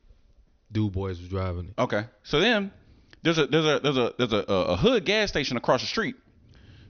dude boys was driving it. Okay, so then there's a there's a there's a there's a, a, a hood gas station across the street.